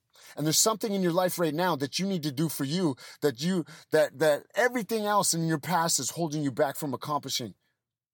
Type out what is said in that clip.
and there's something in your life right now that you need to do for you that you that that everything else in your past is holding you back from accomplishing